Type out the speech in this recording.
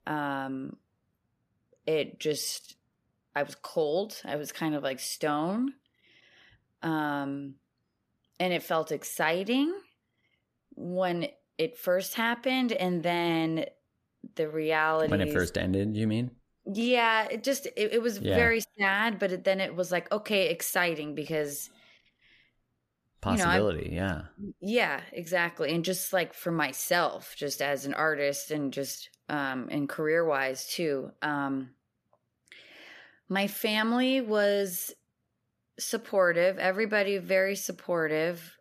um it just i was cold i was kind of like stone um and it felt exciting when it first happened and then the reality When it first is- ended, you mean? yeah it just it, it was yeah. very sad but it, then it was like okay exciting because possibility you know, I, yeah yeah exactly and just like for myself just as an artist and just um and career wise too um my family was supportive everybody very supportive